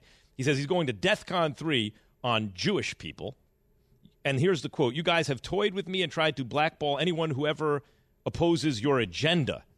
He says he's going to DEF CON three on Jewish people. And here's the quote You guys have toyed with me and tried to blackball anyone who ever opposes your agenda.